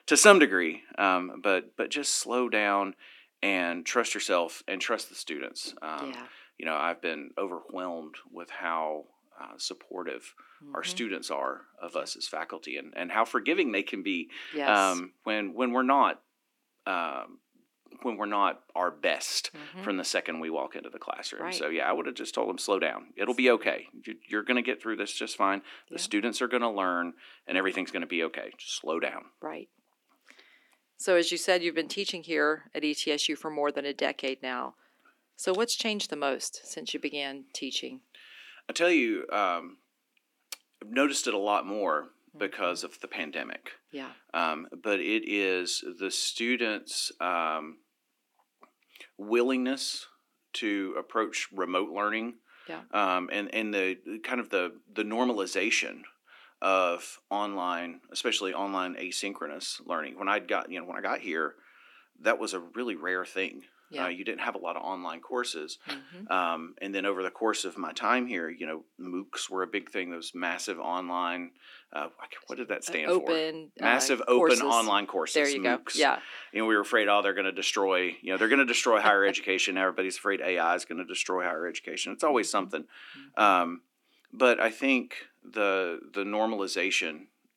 to some degree. Um, but but just slow down and trust yourself and trust the students. Um, yeah. You know, I've been overwhelmed with how. Uh, supportive mm-hmm. our students are of yeah. us as faculty and, and how forgiving they can be yes. um, when when we're not um, when we're not our best mm-hmm. from the second we walk into the classroom right. so yeah i would have just told them slow down it'll be okay you're going to get through this just fine the yeah. students are going to learn and everything's going to be okay just slow down right so as you said you've been teaching here at etsu for more than a decade now so what's changed the most since you began teaching I tell you, I've um, noticed it a lot more because mm-hmm. of the pandemic, yeah, um, but it is the students' um, willingness to approach remote learning, yeah. um, and, and the kind of the, the normalization of online, especially online asynchronous learning. When, I'd got, you know, when I got here, that was a really rare thing. Uh, you didn't have a lot of online courses. Mm-hmm. Um, and then over the course of my time here, you know, MOOCs were a big thing. Those massive online, uh, what did that stand open, for? Uh, massive courses. open online courses. There you MOOCs. go. Yeah. And we were afraid, oh, they're going to destroy, you know, they're going to destroy higher education. Everybody's afraid AI is going to destroy higher education. It's always mm-hmm. something. Mm-hmm. Um, but I think the, the normalization